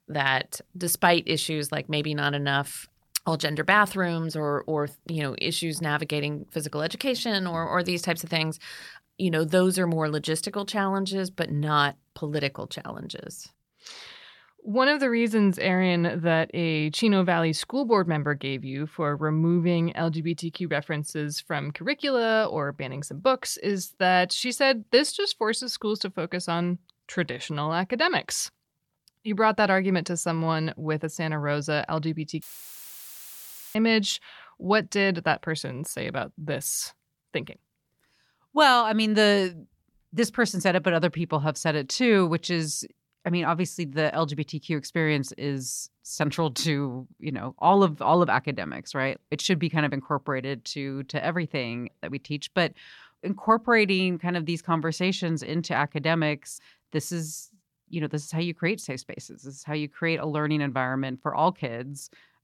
that despite issues like maybe not enough all gender bathrooms or or you know issues navigating physical education or, or these types of things. You know, those are more logistical challenges, but not political challenges. One of the reasons, Erin, that a Chino Valley school board member gave you for removing LGBTQ references from curricula or banning some books is that she said this just forces schools to focus on traditional academics. You brought that argument to someone with a Santa Rosa LGBTQ Image. What did that person say about this thinking? Well, I mean the this person said it but other people have said it too, which is I mean obviously the LGBTQ experience is central to, you know, all of all of academics, right? It should be kind of incorporated to to everything that we teach, but incorporating kind of these conversations into academics, this is, you know, this is how you create safe spaces. This is how you create a learning environment for all kids